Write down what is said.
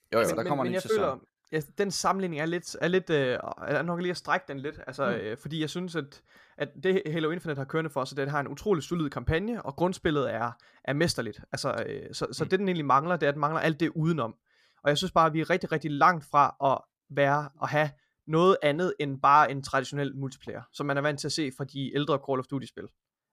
jo, jo men, der men, kommer men, en ny Ja, den sammenligning er lidt er lidt øh, er nok lige at strække den lidt. Altså, mm. øh, fordi jeg synes at at det Halo Infinite har kørende for os det har en utrolig solid kampagne og grundspillet er er mesterligt. Altså øh, så så mm. det den egentlig mangler, det er den mangler alt det udenom. Og jeg synes bare at vi er rigtig rigtig langt fra at være og have noget andet end bare en traditionel multiplayer som man er vant til at se fra de ældre Call of Duty-spil.